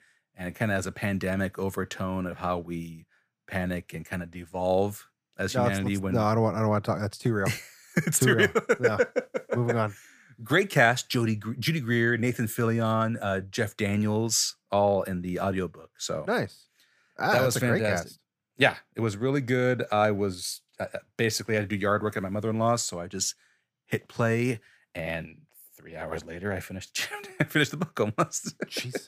and it kind of has a pandemic overtone of how we panic and kind of devolve as no, humanity that's, that's, No, I don't want, I don't want to talk that's too real it's too, too real yeah no. moving on great cast Jody Judy Greer Nathan Filion, uh, Jeff Daniels all in the audiobook so nice ah, that was a fantastic. great cast yeah it was really good i was uh, basically I had to do yard work at my mother-in-law's so i just hit play and three hours later i finished I finished the book almost jeez